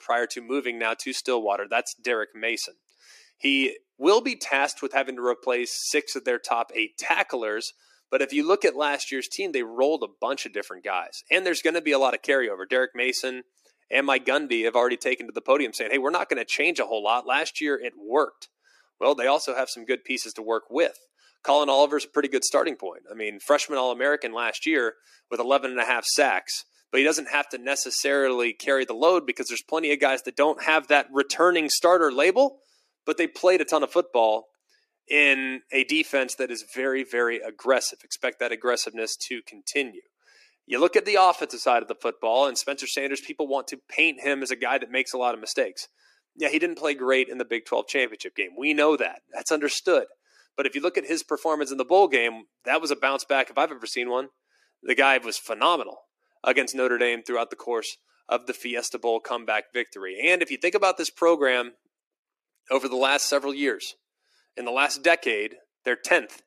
prior to moving now to Stillwater. That's Derek Mason. He will be tasked with having to replace six of their top eight tacklers, but if you look at last year's team, they rolled a bunch of different guys. And there's going to be a lot of carryover. Derek Mason and Mike Gundy have already taken to the podium saying, hey, we're not going to change a whole lot. Last year it worked well they also have some good pieces to work with. colin oliver's a pretty good starting point i mean freshman all-american last year with 11 and a half sacks but he doesn't have to necessarily carry the load because there's plenty of guys that don't have that returning starter label but they played a ton of football in a defense that is very very aggressive expect that aggressiveness to continue you look at the offensive side of the football and spencer sanders people want to paint him as a guy that makes a lot of mistakes. Yeah, he didn't play great in the Big 12 championship game. We know that. That's understood. But if you look at his performance in the bowl game, that was a bounce back. If I've ever seen one, the guy was phenomenal against Notre Dame throughout the course of the Fiesta Bowl comeback victory. And if you think about this program over the last several years, in the last decade, they're 10th